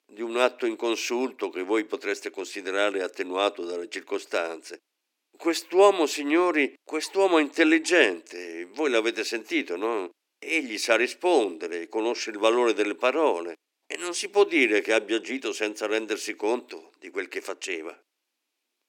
di un atto inconsulto che voi potreste considerare attenuato dalle circostanze. Quest'uomo, signori, quest'uomo è intelligente, voi l'avete sentito, no? Egli sa rispondere, conosce il valore delle parole e non si può dire che abbia agito senza rendersi conto di quel che faceva.